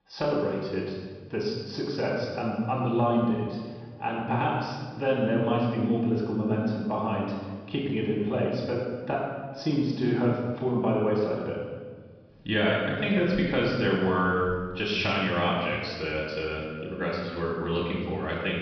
celebrated this success and underlined it. And perhaps then there might have be been more political momentum behind keeping it in place. But that seems to have fallen by the wayside a bit. Yeah, I think that's because there were just shinier objects that uh, the progressives were, were looking for. I think